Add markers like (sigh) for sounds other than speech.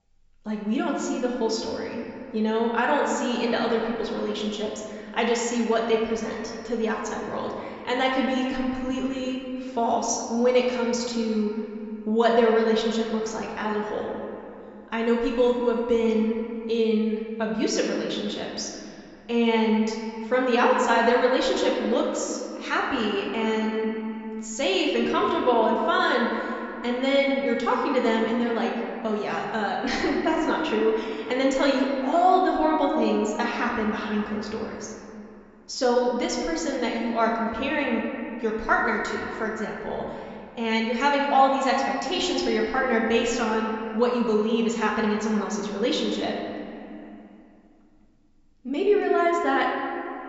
like we don't see the full story you know, I don't see into other people's relationships. I just see what they present to the outside world. And that could be completely false when it comes to what their relationship looks like as a whole. I know people who have been in abusive relationships, and from the outside, their relationship looks happy and safe and comfortable and fun. And then you're talking to them, and they're like, Oh, yeah, uh, (laughs) that's not true. And then tell you all the horrible things that happen behind closed doors. So, this person that you are comparing your partner to, for example, and you're having all these expectations for your partner based on what you believe is happening in someone else's relationship, maybe realize that